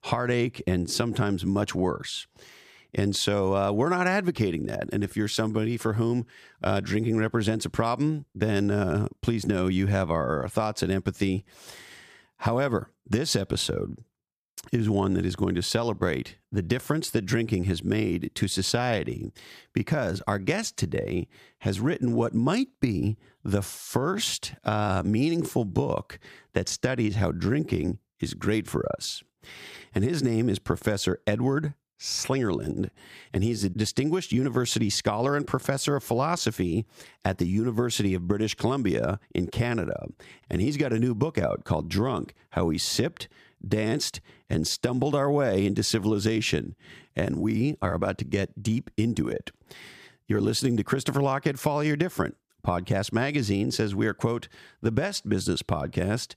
Heartache and sometimes much worse. And so uh, we're not advocating that. And if you're somebody for whom uh, drinking represents a problem, then uh, please know you have our thoughts and empathy. However, this episode is one that is going to celebrate the difference that drinking has made to society because our guest today has written what might be the first uh, meaningful book that studies how drinking is great for us. And his name is Professor Edward Slingerland, and he's a distinguished university scholar and professor of philosophy at the University of British Columbia in Canada. And he's got a new book out called "Drunk: How We Sipped, Danced, and Stumbled Our Way into Civilization." And we are about to get deep into it. You're listening to Christopher Lockett, Follow Your Different Podcast Magazine says we are quote the best business podcast.